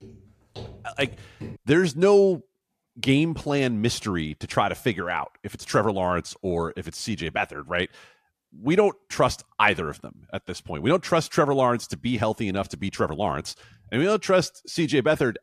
like. There's no game plan mystery to try to figure out if it's Trevor Lawrence or if it's CJ Beathard, right? We don't trust either of them at this point. We don't trust Trevor Lawrence to be healthy enough to be Trevor Lawrence, and we don't trust CJ Beathard